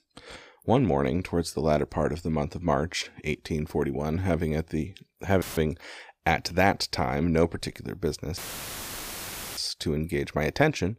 One morning towards the latter part of the month of March, 1841, having at the having at that time, no particular business to engage my attention,